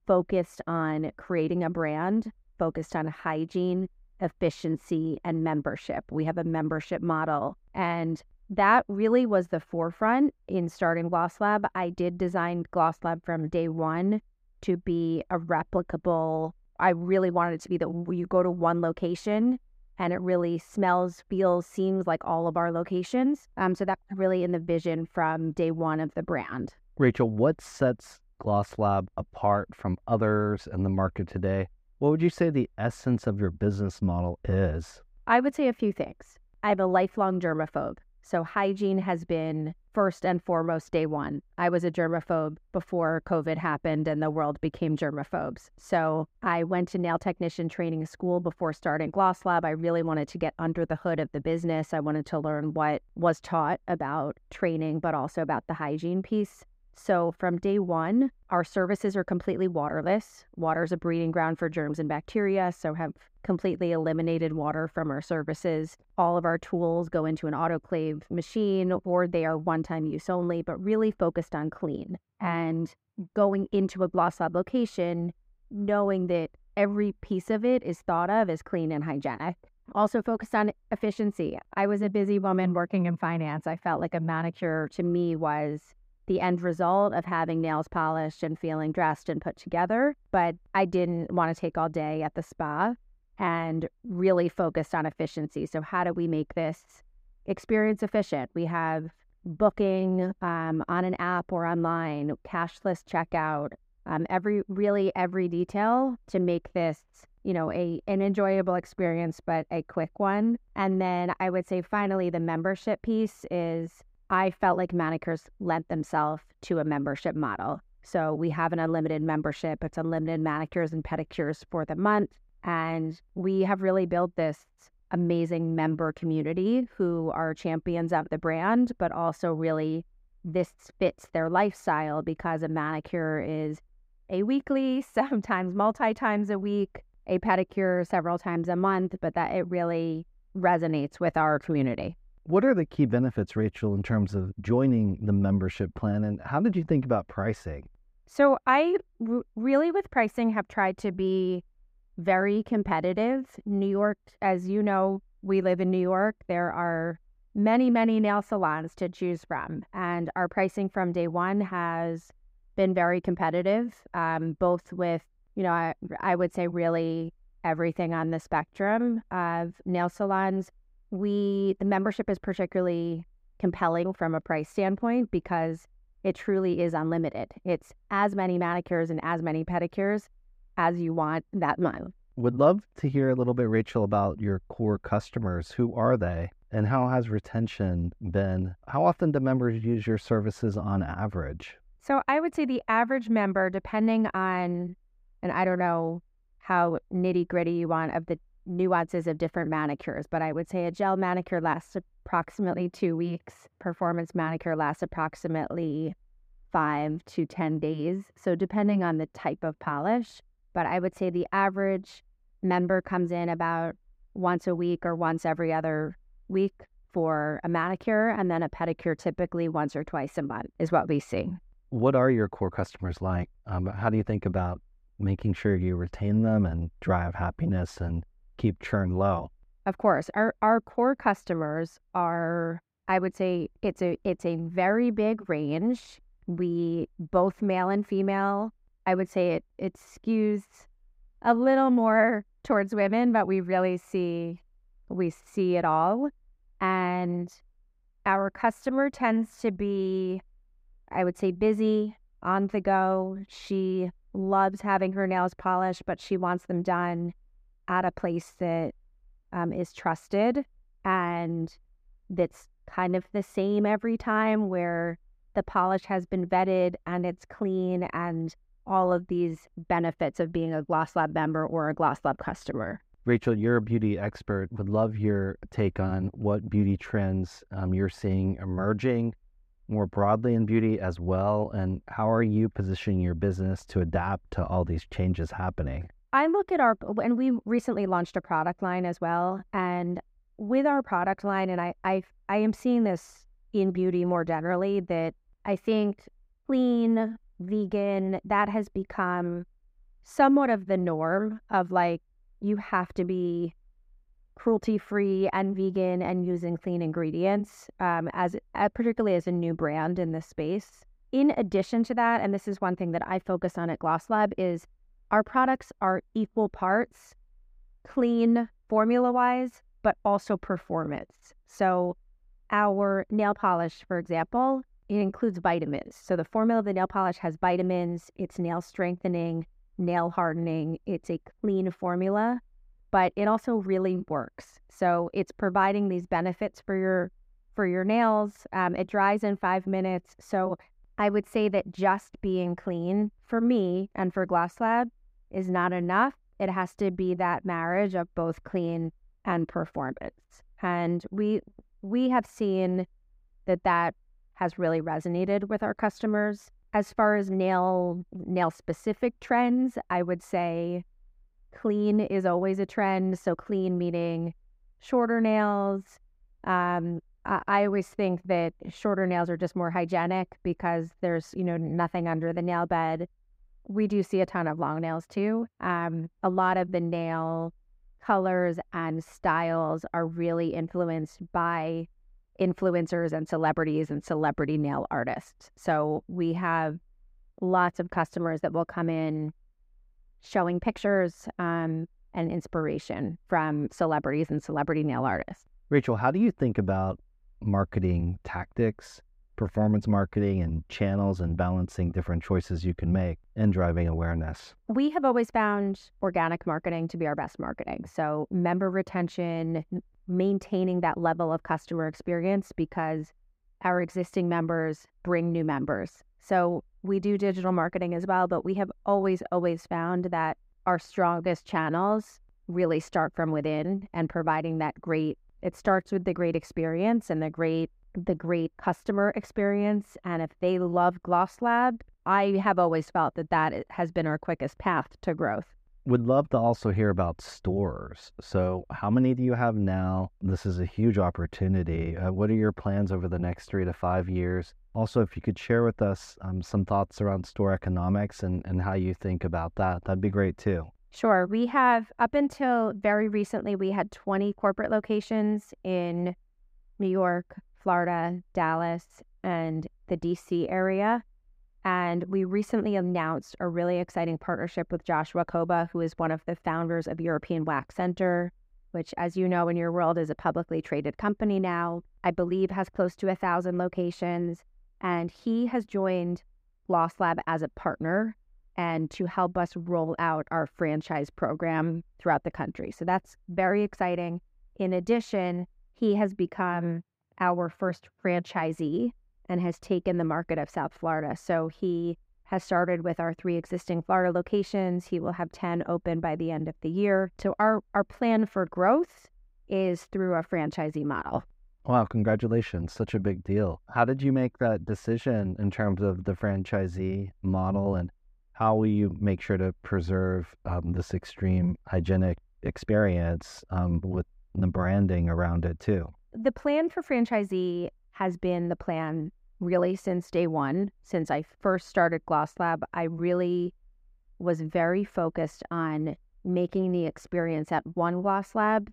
focused on creating a brand focused on hygiene, efficiency and membership. We have a membership model and that really was the forefront in starting GlossLab. I did design GlossLab from day one to be a replicable I really wanted it to be that you go to one location, and it really smells, feels, seems like all of our locations. Um, so that's really in the vision from day one of the brand. Rachel, what sets Gloss Lab apart from others in the market today? What would you say the essence of your business model is? I would say a few things. I have a lifelong germaphobe, so hygiene has been. First and foremost, day one, I was a germaphobe before COVID happened and the world became germaphobes. So I went to nail technician training school before starting Gloss Lab. I really wanted to get under the hood of the business. I wanted to learn what was taught about training, but also about the hygiene piece. So, from day one, our services are completely waterless. Water is a breeding ground for germs and bacteria, so have completely eliminated water from our services. All of our tools go into an autoclave machine or they are one-time use only, but really focused on clean. and going into a Lab location, knowing that every piece of it is thought of as clean and hygienic, also focused on efficiency. I was a busy woman working in finance. I felt like a manicure to me was, the end result of having nails polished and feeling dressed and put together, but I didn't want to take all day at the spa, and really focused on efficiency. So, how do we make this experience efficient? We have booking um, on an app or online, cashless checkout. Um, every really every detail to make this you know a an enjoyable experience, but a quick one. And then I would say finally, the membership piece is. I felt like manicures lent themselves to a membership model. So we have an unlimited membership. It's unlimited manicures and pedicures for the month. And we have really built this amazing member community who are champions of the brand, but also really this fits their lifestyle because a manicure is a weekly, sometimes multi times a week, a pedicure several times a month, but that it really resonates with our community. What are the key benefits, Rachel, in terms of joining the membership plan? And how did you think about pricing? So, I really, with pricing, have tried to be very competitive. New York, as you know, we live in New York. There are many, many nail salons to choose from. And our pricing from day one has been very competitive, um, both with, you know, I, I would say, really everything on the spectrum of nail salons we the membership is particularly compelling from a price standpoint because it truly is unlimited it's as many manicures and as many pedicures as you want that month would love to hear a little bit Rachel about your core customers who are they and how has retention been how often do members use your services on average so i would say the average member depending on and i don't know how nitty gritty you want of the nuances of different manicures but i would say a gel manicure lasts approximately two weeks performance manicure lasts approximately five to ten days so depending on the type of polish but i would say the average member comes in about once a week or once every other week for a manicure and then a pedicure typically once or twice a month is what we see what are your core customers like um, how do you think about making sure you retain them and drive happiness and keep churn low. Of course. Our our core customers are, I would say it's a it's a very big range. We both male and female, I would say it it's skews a little more towards women, but we really see we see it all. And our customer tends to be, I would say, busy, on the go. She loves having her nails polished, but she wants them done. At a place that um, is trusted and that's kind of the same every time, where the polish has been vetted and it's clean, and all of these benefits of being a Gloss Lab member or a Gloss Lab customer. Rachel, you're a beauty expert. Would love your take on what beauty trends um, you're seeing emerging more broadly in beauty as well. And how are you positioning your business to adapt to all these changes happening? I look at our and we recently launched a product line as well. And with our product line, and I, I, I, am seeing this in beauty more generally that I think clean, vegan, that has become somewhat of the norm of like you have to be cruelty free and vegan and using clean ingredients. Um, as particularly as a new brand in this space. In addition to that, and this is one thing that I focus on at Gloss Lab is. Our products are equal parts, clean formula wise, but also performance. So, our nail polish, for example, it includes vitamins. So, the formula of the nail polish has vitamins, it's nail strengthening, nail hardening. It's a clean formula, but it also really works. So, it's providing these benefits for your, for your nails. Um, it dries in five minutes. So, I would say that just being clean for me and for Gloss Lab, is not enough. It has to be that marriage of both clean and performance. And we we have seen that that has really resonated with our customers. As far as nail nail specific trends, I would say clean is always a trend. so clean meaning shorter nails. Um, I, I always think that shorter nails are just more hygienic because there's, you know nothing under the nail bed. We do see a ton of long nails too. Um, a lot of the nail colors and styles are really influenced by influencers and celebrities and celebrity nail artists. So we have lots of customers that will come in showing pictures um, and inspiration from celebrities and celebrity nail artists. Rachel, how do you think about marketing tactics, performance marketing, and channels and balancing different choices you can make? And driving awareness. We have always found organic marketing to be our best marketing. So member retention, maintaining that level of customer experience because our existing members bring new members. So we do digital marketing as well, but we have always, always found that our strongest channels really start from within and providing that great it starts with the great experience and the great the great customer experience. And if they love Gloss Lab. I have always felt that that has been our quickest path to growth. We'd love to also hear about stores. So, how many do you have now? This is a huge opportunity. Uh, what are your plans over the next three to five years? Also, if you could share with us um, some thoughts around store economics and, and how you think about that, that'd be great too. Sure. We have, up until very recently, we had 20 corporate locations in New York, Florida, Dallas, and the DC area. And we recently announced a really exciting partnership with Joshua Koba, who is one of the founders of European Wax Center, which, as you know in your world, is a publicly traded company now. I believe has close to a thousand locations, and he has joined Lost Lab as a partner and to help us roll out our franchise program throughout the country. So that's very exciting. In addition, he has become our first franchisee and has taken the market of south florida so he has started with our three existing florida locations he will have ten open by the end of the year so our, our plan for growth is through a franchisee model wow congratulations such a big deal how did you make that decision in terms of the franchisee model and how will you make sure to preserve um, this extreme hygienic experience um, with the branding around it too the plan for franchisee has been the plan Really, since day one, since I first started Gloss Lab, I really was very focused on making the experience at one Gloss Lab